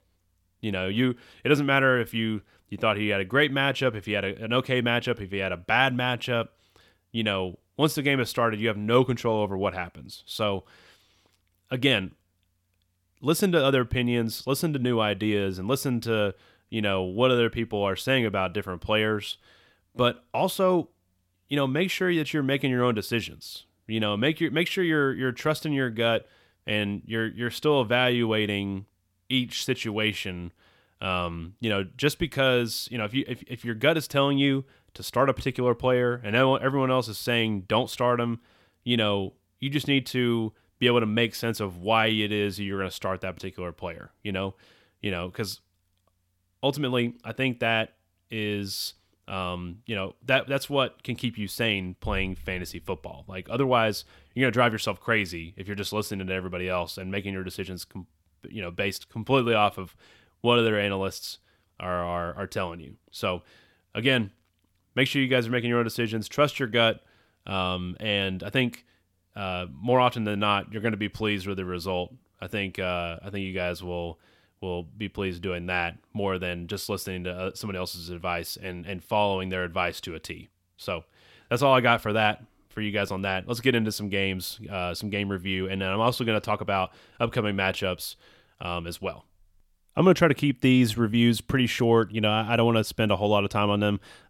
You know, you it doesn't matter if you you thought he had a great matchup, if he had a, an okay matchup, if he had a bad matchup, you know, once the game has started, you have no control over what happens. So, Again, listen to other opinions, listen to new ideas, and listen to you know what other people are saying about different players. But also, you know, make sure that you're making your own decisions. You know, make your make sure you're you're trusting your gut and you're you're still evaluating each situation. Um, you know, just because you know if you if if your gut is telling you to start a particular player and everyone else is saying don't start them, you know, you just need to be able to make sense of why it is you're going to start that particular player you know you know cuz ultimately i think that is um you know that that's what can keep you sane playing fantasy football like otherwise you're going to drive yourself crazy if you're just listening to everybody else and making your decisions com- you know based completely off of what other analysts are, are are telling you so again make sure you guys are making your own decisions trust your gut um and i think uh more often than not you're going to be pleased with the result. I think uh I think you guys will will be pleased doing that more than just listening to uh, someone else's advice and and following their advice to a T. So that's all I got for that for you guys on that. Let's get into some games, uh some game review and then I'm also going to talk about upcoming matchups um as well. I'm going to try to keep these reviews pretty short. You know, I don't want to spend a whole lot of time on them.